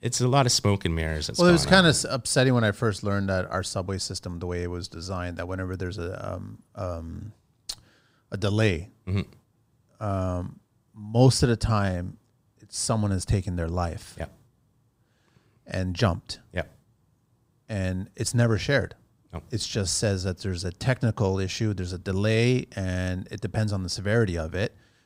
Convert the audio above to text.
it's a lot of smoke and mirrors. Well, it was out. kind of upsetting when I first learned that our subway system, the way it was designed, that whenever there's a um, um a delay, mm-hmm. um, most of the time. Someone has taken their life yeah. and jumped yeah and it's never shared oh. it just says that there's a technical issue there's a delay and it depends on the severity of it